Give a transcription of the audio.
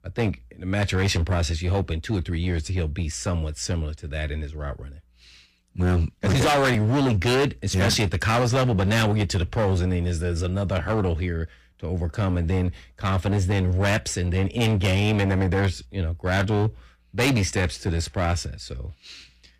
I think in the maturation process, you hope in two or three years that he'll be somewhat similar to that in his route running. Well like he's that. already really good, especially yeah. at the college level, but now we get to the pros and then there's, there's another hurdle here to overcome and then confidence, then reps and then in game and I mean there's, you know, gradual baby steps to this process. So